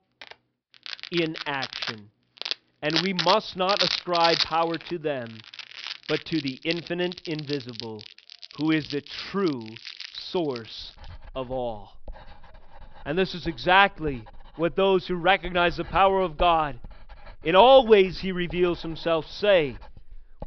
in action. And we must not ascribe power to them, but to the infinite invisible, who is the true source of all. And this is exactly what those who recognize the power of God in all ways he reveals himself say